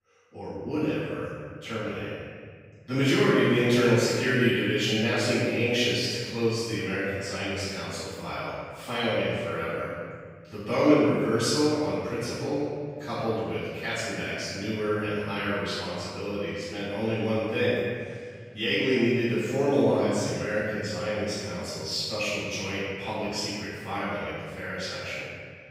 or would ever, terminate. The majority of the internal security division now seemed anxious to close the American Zionist Council file, finally and forever. The Bowman reversal on principle, coupled with Katzenbach's newer and higher responsibilities, meant only one thing: Yeagley needed to formalize the American Zionist Council's special joint public secret filing at the Ferris section.